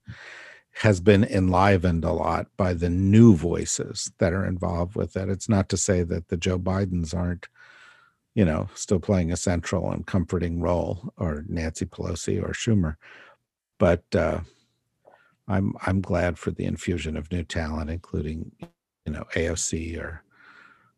has been enlivened a lot by the new voices that are involved with it it's not to say that the joe biden's aren't you know still playing a central and comforting role or nancy pelosi or schumer but uh I'm, I'm glad for the infusion of new talent including you know aoc or